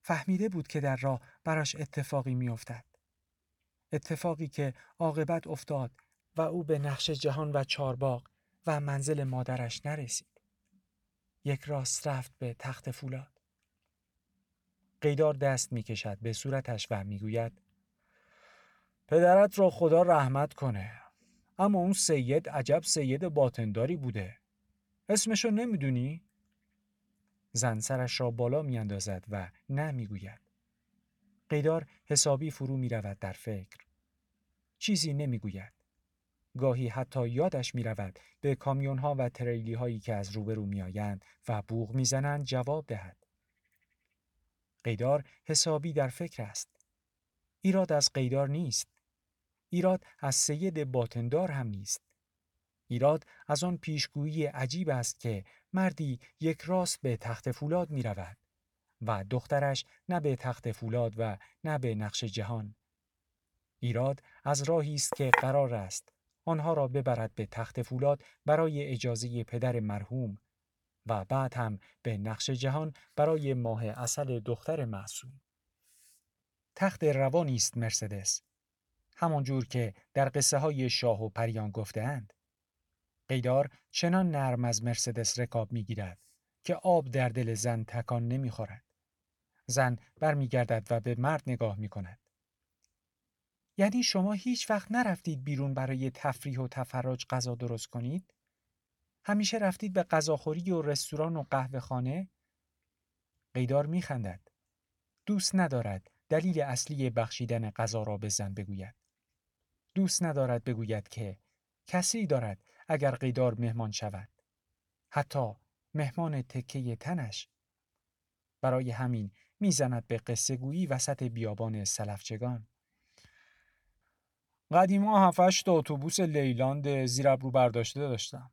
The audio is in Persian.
فهمیده بود که در راه براش اتفاقی میافتد. اتفاقی که عاقبت افتاد و او به نقش جهان و چارباغ و منزل مادرش نرسید. یک راست رفت به تخت فولاد. قیدار دست می کشد به صورتش و میگوید پدرت را خدا رحمت کنه. اما اون سید عجب سید باطنداری بوده. اسمشو نمیدونی؟ دونی؟ زن سرش را بالا می اندازد و نه می گوید. قیدار حسابی فرو می رود در فکر. چیزی نمیگوید. گاهی حتی یادش می رود به کامیون ها و تریلی هایی که از روبرو می آیند و بوغ می زنند جواب دهد. قیدار حسابی در فکر است. ایراد از قیدار نیست. ایراد از سید باطندار هم نیست. ایراد از آن پیشگویی عجیب است که مردی یک راست به تخت فولاد می رود و دخترش نه به تخت فولاد و نه به نقش جهان. ایراد از راهی است که قرار است آنها را ببرد به تخت فولاد برای اجازه پدر مرحوم و بعد هم به نقش جهان برای ماه اصل دختر معصوم. تخت روانی است مرسدس. همانجور که در قصه های شاه و پریان گفتهاند. قیدار چنان نرم از مرسدس رکاب می گیرد که آب در دل زن تکان نمی خورد. زن برمیگردد و به مرد نگاه می کند. یعنی شما هیچ وقت نرفتید بیرون برای تفریح و تفراج غذا درست کنید؟ همیشه رفتید به غذاخوری و رستوران و قهوه خانه؟ قیدار می خندد. دوست ندارد دلیل اصلی بخشیدن غذا را به زن بگوید. دوست ندارد بگوید که کسی دارد اگر قیدار مهمان شود. حتی مهمان تکه تنش برای همین میزند به قصه گویی وسط بیابان سلفچگان. قدیما هفتش تا اتوبوس لیلاند زیرب رو برداشته داشتم.